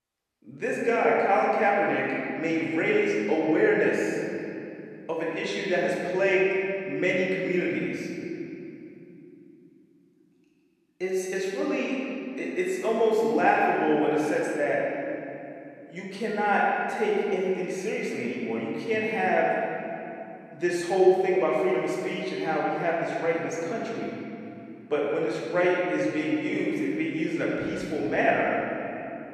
this guy Colin Kaepernick may raise awareness. Of an issue that has plagued many communities. It's, it's really it's almost laughable in the sense that you cannot take anything seriously anymore. You can't have this whole thing about freedom of speech and how we have this right in this country. But when this right is being used and being used in a peaceful manner,